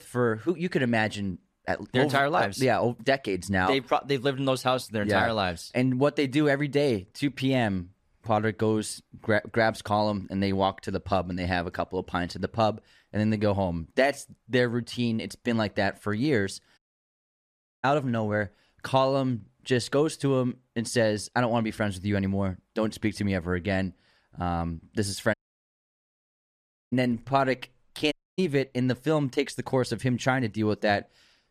for who you could imagine. Their over, entire lives, yeah, over decades now. They pro- they've lived in those houses their entire yeah. lives. And what they do every day, two p.m., Podrick goes gra- grabs Column and they walk to the pub and they have a couple of pints at the pub and then they go home. That's their routine. It's been like that for years. out of nowhere, Column just goes to him and says, "I don't want to be friends with you anymore. Don't speak to me ever again. Um, this is friendship And then Podrick can't believe it. And the film takes the course of him trying to deal with that.